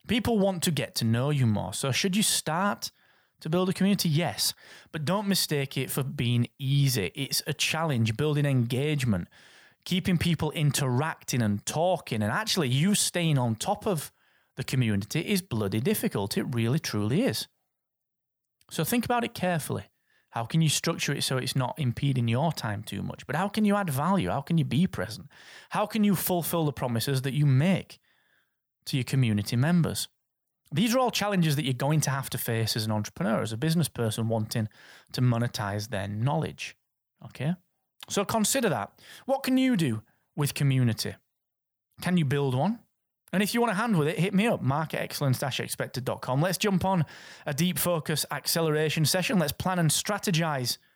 People want to get to know you more. So, should you start to build a community? Yes. But don't mistake it for being easy. It's a challenge building engagement, keeping people interacting and talking, and actually, you staying on top of the community is bloody difficult. It really, truly is. So, think about it carefully. How can you structure it so it's not impeding your time too much? But how can you add value? How can you be present? How can you fulfill the promises that you make to your community members? These are all challenges that you're going to have to face as an entrepreneur, as a business person wanting to monetize their knowledge. Okay? So consider that. What can you do with community? Can you build one? And if you want to hand with it, hit me up, excellence expectedcom Let's jump on a deep focus acceleration session. Let's plan and strategize